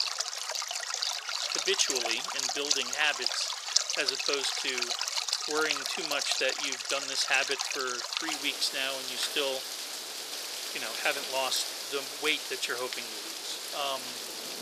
habitually and building habits, as opposed to worrying too much that you've done this habit for three weeks now, and you still, you know, haven't lost the weight that you're hoping to lose. Um,